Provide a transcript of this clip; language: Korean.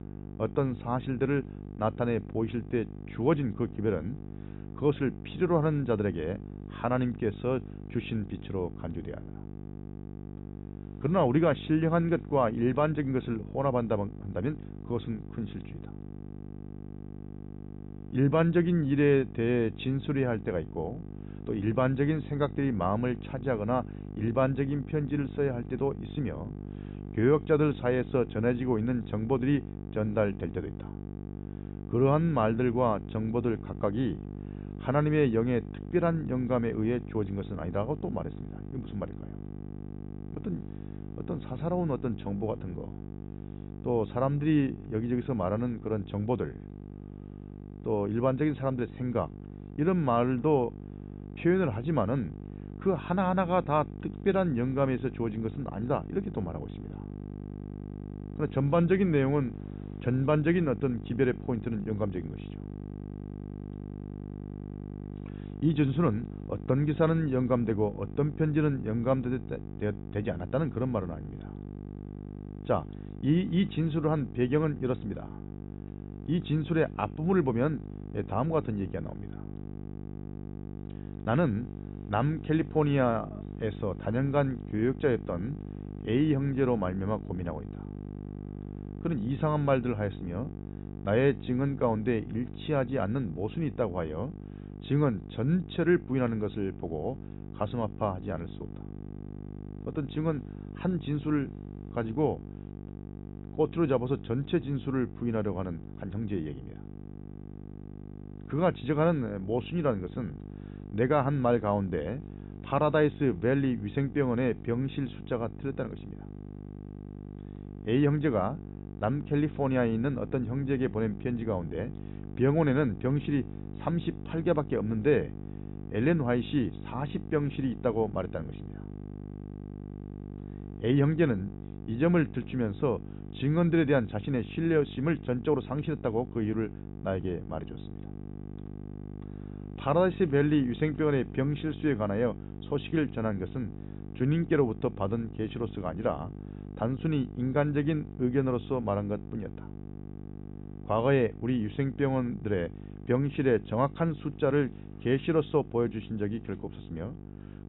어떤 사실들을 나타내 보이실 때 주어진 그 기별은 그것을 필요로 하는 자들에게 하나님께서 주신 빛으로 간주되어야 하다. 그러나 우리가 신령한 것과 일반적인 것을 혼합한다면 그것은 큰 실주이다. 일반적인 일에 대해 진술해야 할 때가 있고 또 일반적인 생각들이 마음을 차지하거나 일반적인 편지를 써야 할 때도 있으며 교역자들 사이에서 전해지고 있는 정보들이 전달될 때도 있다. 그러한 말들과 정보들 각각이 하나님의 영에 특별한 영감에 의해 주어진 것은 아니라고 또 말했습니다. 이게 무슨 말일까요? 어떤, 어떤 사사로운 어떤 정보 같은 거또 사람들이 여기저기서 말하는 그런 정보들 또 일반적인 사람들의 생각, 이런 말도 표현을 하지만, 그 하나하나가 다 특별한 영감에서 주어진 것은 아니다. 이렇게 또 말하고 있습니다. 그러나 전반적인 내용은 전반적인 어떤 기별의 포인트는 영감적인 것이죠. 이 진술은 어떤 기사는 영감되고, 어떤 편지는 영감되지 않았다는 그런 말은 아닙니다. 자, 이, 이 진술을 한 배경은 이렇습니다. 이 진술의 앞부분을 보면 다음과 같은 얘기가 나옵니다. 나는 남 캘리포니아에서 단연간 교역자였던 A 형제로 말며마 고민하고 있다. 그는 이상한 말들을 하였으며 나의 증언 가운데 일치하지 않는 모순이 있다고 하여 증언 전체를 부인하는 것을 보고 가슴 아파하지 않을 수 없다. 어떤 증언 한 진술을 가지고 꽃트로 잡아서 전체 진술을 부인하려고 하는 한 형제의 얘기입니다. 그가 지적하는 모순이라는 것은 내가 한말 가운데 파라다이스 벨리 위생병원의 병실 숫자가 틀렸다는 것입니다. A 형제가 남 캘리포니아에 있는 어떤 형제에게 보낸 편지 가운데 병원에는 병실이 38개밖에 없는데 엘렌 화이시 40병실이 있다고 말했다는 것입니다. A 형제는 이 점을 들추면서 증언들에 대한 자신의 신뢰심을 전적으로 상실했다고 그 이유를 나에게 말해줬습니다. 파라데시벨리 유생병원의 병실수에 관하여 소식을 전한 것은 주님께로부터 받은 게시로서가 아니라 단순히 인간적인 의견으로서 말한 것 뿐이었다. 과거에 우리 유생병원들의 병실의 정확한 숫자를 게시로서 보여주신 적이 결코 없었으며